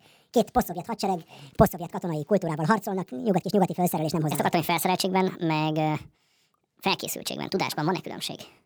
Két posztszovjet hadsereg. Posztovjet katonai kultúrával harcolnak, nyugat kis nyugati felszerelés nem hozzá. Ezt a hogy felszereltségben, meg felkészültségben, tudásban van-e különbség?